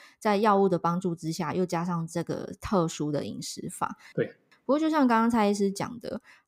在药物的帮助之下，又加上这个特殊的饮食法。对，不过就像刚刚蔡医师讲的